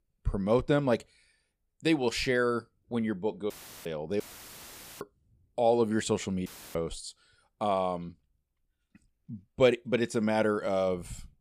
promote them like they will share when your book goes sale they all of your social media posts um but, but it's a matter of